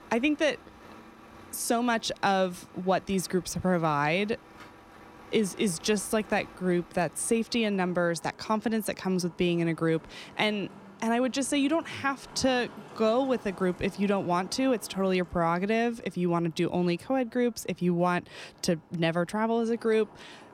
I think that so much of what these groups provide is is just like that group that safety and numbers that confidence that comes with being in a group and and I would just say you don't have to go with a group if you don't want to it's totally your prerogative if you want to do only co-ed groups if you want to never travel as a group